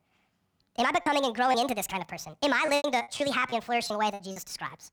Am I becoming and growing into this kind of person? Am I living the truly happy and flourishing way that Jesus describes?